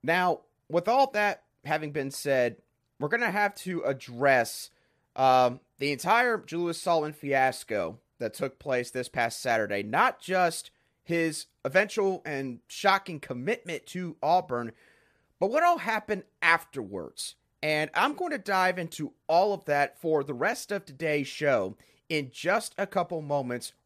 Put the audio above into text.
Now, with all that having been said, we're going to have to address um, the entire Julius Salton fiasco that took place this past Saturday, not just his eventual and shocking commitment to Auburn, but what all happened afterwards. And I'm going to dive into all of that for the rest of today's show. In just a couple moments,